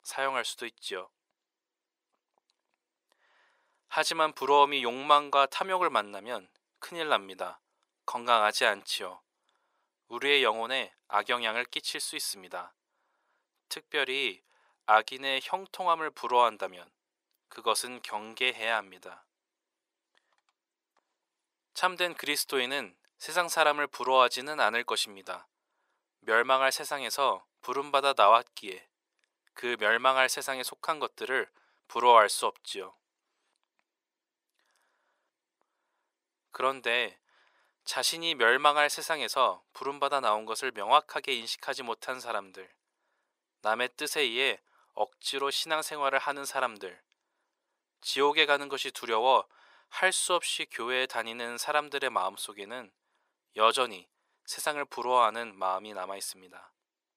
사용할 수도 있지요. 하지만 부러움이 욕망과 탐욕을 만나면 큰일 납니다. 건강하지 않지요. 우리의 영혼에 악영향을 끼칠 수 있습니다. 특별히 악인의 형통함을 부러워한다면 그것은 경계해야 합니다. 참된 그리스도인은 세상 사람을 부러워하지는 않을 것입니다. 멸망할 세상에서 부름 받아 나왔기에 그 멸망할 세상에 속한 것들을 부러워할 수 없지요. 그런데 자신이 멸망할 세상에서 부름 받아 나온 것을 명확하게 인식하지 못한 사람들 남의 뜻에 의해 억지로 신앙 생활을 하는 사람들 지옥에 가는 것이 두려워 할수 없이 교회에 다니는 사람들의 마음속에는 여전히 세상을 부러워하는 마음이 남아 있습니다.